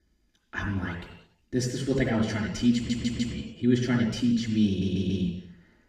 I'm like, this, this is what the guy was trying to teach me. He was trying to teach me